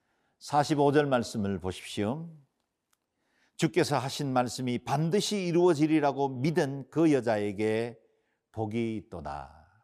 45절 말씀을 보십시오. 주께서 하신 말씀이 반드시 이루어지리라고 믿은 그 여자에게 복이 또다.